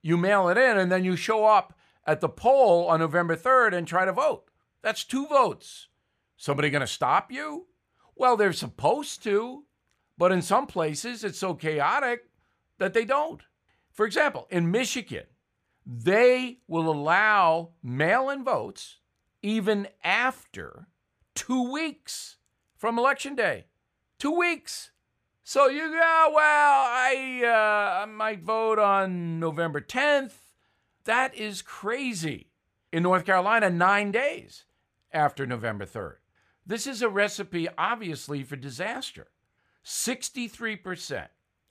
you mail it in, and then you show up at the poll on November 3rd and try to vote? That's two votes. Somebody gonna stop you? Well, they're supposed to, but in some places it's so chaotic that they don't. For example, in Michigan, they will allow mail in votes even after two weeks from Election Day. Two weeks. So you go, oh, well, I, uh, I might vote on November 10th. That is crazy. In North Carolina, nine days after November 3rd. This is a recipe, obviously, for disaster.